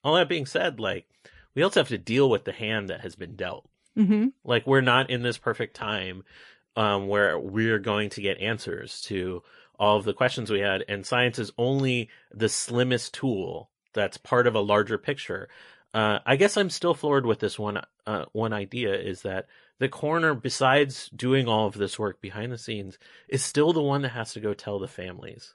all that being said like we also have to deal with the hand that has been dealt mm-hmm. like we're not in this perfect time um where we're going to get answers to all of the questions we had, and science is only the slimmest tool. That's part of a larger picture. Uh, I guess I'm still floored with this one. Uh, one idea is that the coroner, besides doing all of this work behind the scenes, is still the one that has to go tell the families